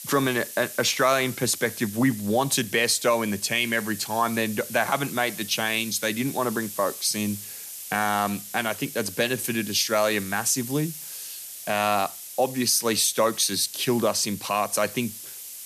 from an Australian perspective, we've wanted besto in the team every time. Then they haven't made the change. They didn't want to bring folks in. Um, and I think that's benefited Australia massively. Uh, obviously Stokes has killed us in parts. I think